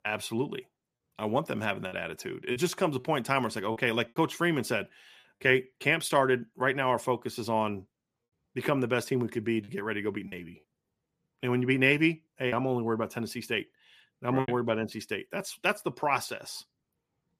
Absolutely. I want them having that attitude. It just comes a point in time where it's like, okay, like Coach Freeman said, okay, camp started. Right now our focus is on become the best team we could be to get ready to go beat Navy. And when you beat Navy, hey, I'm only worried about Tennessee State. I'm right. only worried about NC State. That's that's the process.